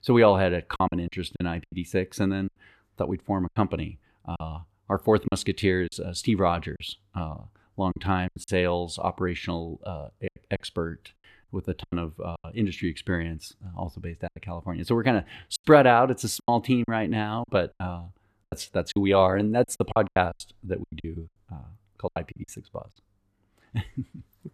So we all had a common interest in IPv6 and then thought we'd form a company. Uh, our fourth Musketeer is uh, Steve Rogers. Uh, Long time sales operational uh, e- expert with a ton of uh, industry experience. Uh, also based out of California, so we're kind of spread out. It's a small team right now, but uh, that's that's who we are, and that's the podcast that we do uh, called IPv6 Buzz.